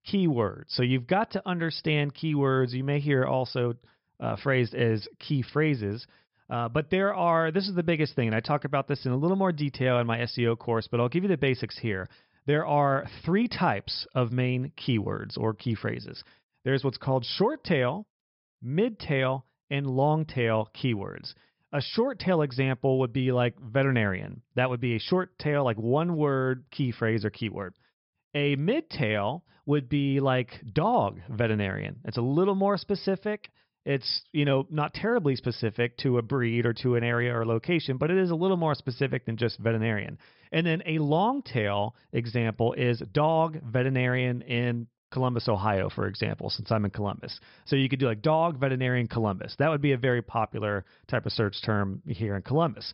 Keywords. So you've got to understand keywords. You may hear also uh, phrased as key phrases, uh, but there are, this is the biggest thing, and I talk about this in a little more detail in my SEO course, but I'll give you the basics here. There are three types of main keywords or key phrases there's what's called short tail, mid tail, and long tail keywords. A short tail example would be like veterinarian. That would be a short tail, like one word key phrase or keyword. A mid tail would be like dog veterinarian. It's a little more specific. It's you know not terribly specific to a breed or to an area or location, but it is a little more specific than just veterinarian. And then a long tail example is dog veterinarian in columbus ohio for example since i'm in columbus so you could do like dog veterinarian columbus that would be a very popular type of search term here in columbus